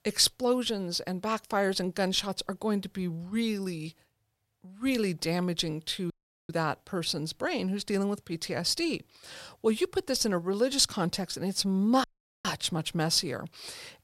Explosions and backfires and gunshots are going to be really, really damaging to that person's brain who's dealing with PTSD. Well, you put this in a religious context and it's much, much messier.